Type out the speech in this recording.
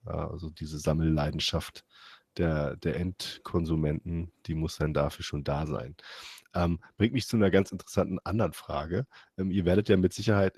Ja? Also diese Sammelleidenschaft der, der Endkonsumenten, die muss dann dafür schon da sein. Ähm, bringt mich zu einer ganz interessanten anderen Frage. Ähm, ihr werdet ja mit Sicherheit